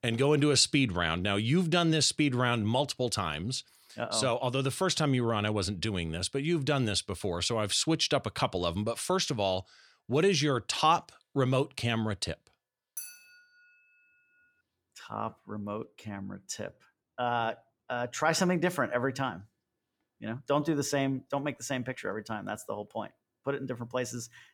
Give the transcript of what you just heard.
and go into a speed round. Now you've done this speed round multiple times. Uh-oh. So although the first time you were on, I wasn't doing this, but you've done this before. So I've switched up a couple of them, but first of all, what is your top remote camera tip? Top remote camera tip. Uh, uh, try something different every time. You know, don't do the same, don't make the same picture every time. That's the whole point. Put it in different places,